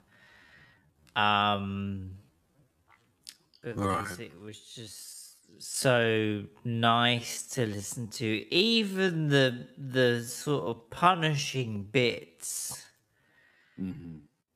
um, because right. it was just so nice to listen to. Even the, the sort of punishing bits,